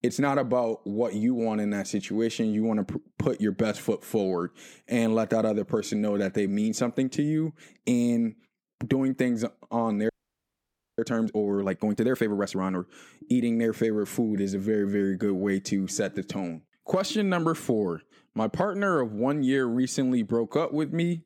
it's not about what you want in that situation you want to p- put your best foot forward and let that other person know that they mean something to you in doing things on their terms or like going to their favorite restaurant or Eating their favorite food is a very, very good way to set the tone. Question number four: My partner of one year recently broke up with me